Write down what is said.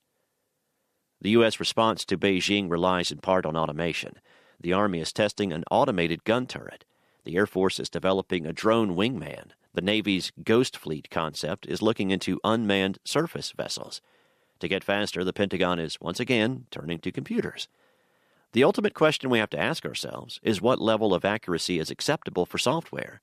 The U.S. response to Beijing relies in part on automation. The Army is testing an automated gun turret, the Air Force is developing a drone wingman. The Navy's ghost fleet concept is looking into unmanned surface vessels. To get faster, the Pentagon is once again turning to computers. The ultimate question we have to ask ourselves is what level of accuracy is acceptable for software,